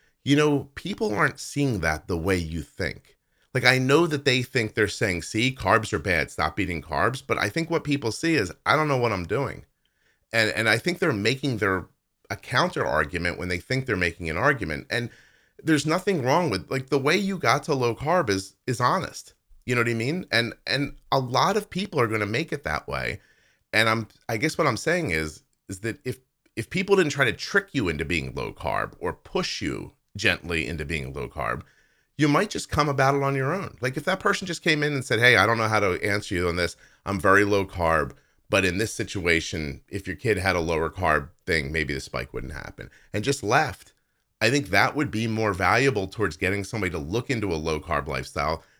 you know people aren't seeing that the way you think like i know that they think they're saying see carbs are bad stop eating carbs but i think what people see is i don't know what i'm doing and and i think they're making their a counter argument when they think they're making an argument and there's nothing wrong with like the way you got to low carb is is honest you know what i mean and and a lot of people are gonna make it that way and i'm i guess what i'm saying is is that if if people didn't try to trick you into being low carb or push you gently into being low carb you might just come about it on your own. Like, if that person just came in and said, Hey, I don't know how to answer you on this, I'm very low carb, but in this situation, if your kid had a lower carb thing, maybe the spike wouldn't happen and just left. I think that would be more valuable towards getting somebody to look into a low carb lifestyle